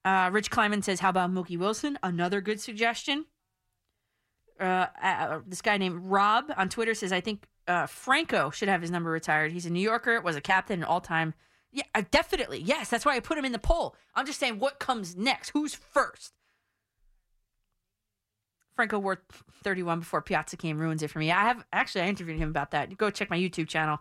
Uh, Rich Kleiman says, how about Mookie Wilson? Another good suggestion. Uh, uh, this guy named Rob on Twitter says, I think uh, Franco should have his number retired. He's a New Yorker, was a captain in all time. Yeah, definitely. Yes, that's why I put him in the poll. I'm just saying what comes next? Who's first? Franco worth thirty one before Piazza came ruins it for me. I have actually I interviewed him about that. Go check my YouTube channel.